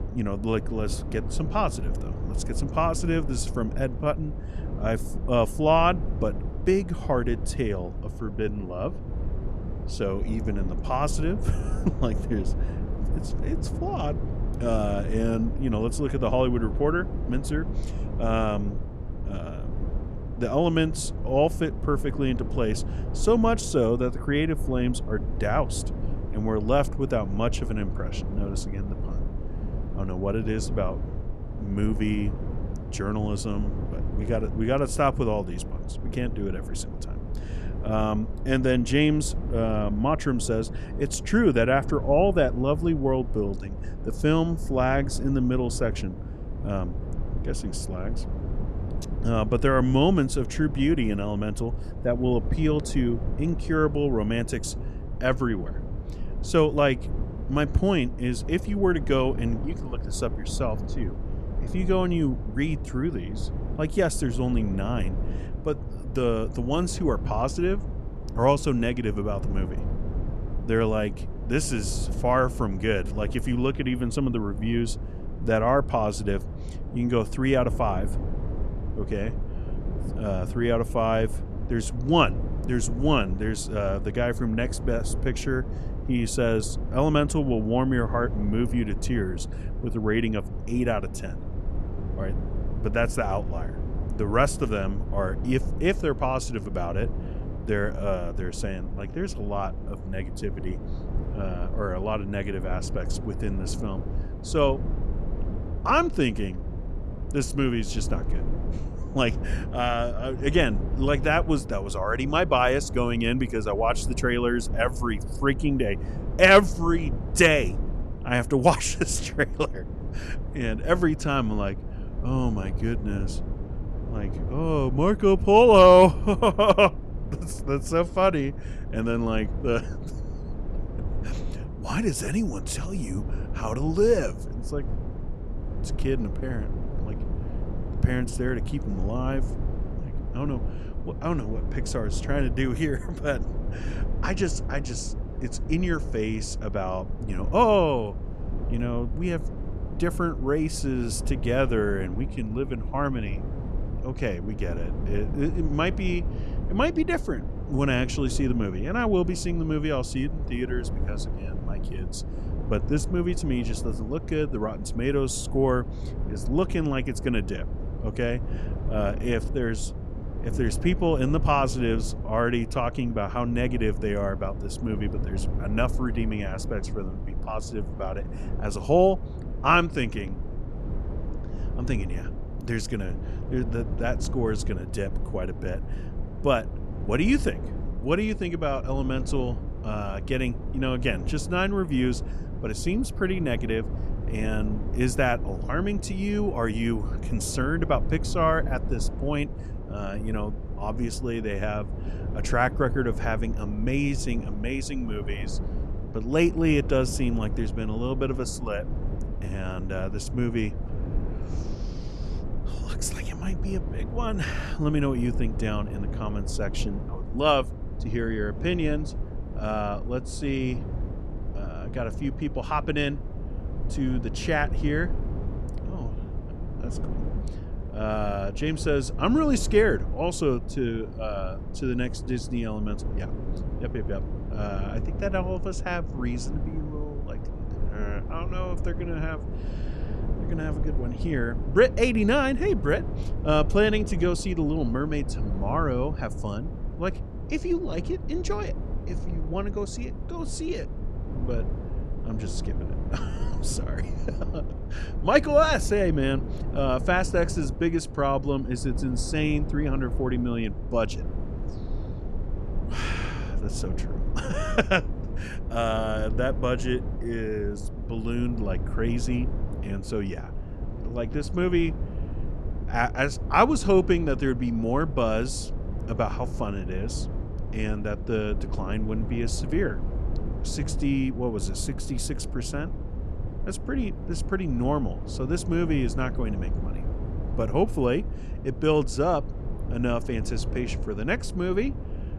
you know like let's get some positive though let's get some positive this is from Ed putton I f- uh, flawed but big-hearted tale of forbidden love so even in the positive like there's it's it's flawed uh and you know let's look at the Hollywood reporter mincer um, um the elements all fit perfectly into place so much so that the creative flames are doused and we're left without much of an impression. Notice again the pun. I don't know what it is about movie journalism, but we got we to gotta stop with all these puns. We can't do it every single time. Um, and then James uh, Mottram says it's true that after all that lovely world building, the film flags in the middle section. Um, I'm guessing slags. Uh, but there are moments of true beauty in Elemental that will appeal to incurable romantics everywhere so like my point is if you were to go and you could look this up yourself too if you go and you read through these like yes there's only nine but the the ones who are positive are also negative about the movie they're like this is far from good like if you look at even some of the reviews that are positive you can go 3 out of 5 okay uh, 3 out of 5 there's one there's one there's uh, the guy from next best picture he says elemental will warm your heart and move you to tears with a rating of 8 out of 10 all right but that's the outlier the rest of them are if if they're positive about it they're uh they're saying like there's a lot of negativity uh or a lot of negative aspects within this film so i'm thinking this movie is just not good like uh, again like that was that was already my bias going in because i watch the trailers every freaking day every day i have to watch this trailer and every time i'm like oh my goodness I'm like oh marco polo that's that's so funny and then like the why does anyone tell you how to live it's like it's a kid and a parent like Parents there to keep them alive. Like I don't know, well, I don't know what Pixar is trying to do here. But I just, I just, it's in your face about you know, oh, you know, we have different races together and we can live in harmony. Okay, we get it. It, it. it might be, it might be different when I actually see the movie, and I will be seeing the movie. I'll see it in theaters because again, my kids. But this movie to me just doesn't look good. The Rotten Tomatoes score is looking like it's going to dip. OK, uh, if there's if there's people in the positives already talking about how negative they are about this movie, but there's enough redeeming aspects for them to be positive about it as a whole. I'm thinking. I'm thinking, yeah, there's going to there, the, that score is going to dip quite a bit. But what do you think? What do you think about Elemental uh, getting, you know, again, just nine reviews, but it seems pretty negative. And is that alarming to you? Are you concerned about Pixar at this point? Uh, you know, obviously they have a track record of having amazing, amazing movies. But lately it does seem like there's been a little bit of a slip. And uh, this movie looks like it might be a big one. Let me know what you think down in the comments section. I would love to hear your opinions. Uh, let's see. Uh, I got a few people hopping in to the chat here. Oh, that's cool. Uh James says, "I'm really scared also to uh to the next Disney elemental." Yeah. Yep, yep, yep. Uh, I think that all of us have reason to be a little like uh, I don't know if they're going to have they're going to have a good one here. Brit 89, "Hey Brit, uh planning to go see the little mermaid tomorrow. Have fun." Like, if you like it, enjoy it. If you want to go see it, go see it. But I'm just skipping it. I'm sorry, Michael S. Hey, man, uh, Fast X's biggest problem is its insane 340 million budget. That's so true. uh That budget is ballooned like crazy, and so yeah, like this movie. As I was hoping that there would be more buzz about how fun it is, and that the decline wouldn't be as severe. 60 what was it 66% that's pretty this pretty normal so this movie is not going to make money but hopefully it builds up enough anticipation for the next movie